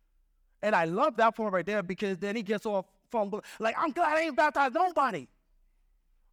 And I love that point right there because then he gets off from like, I'm glad I ain't baptized nobody.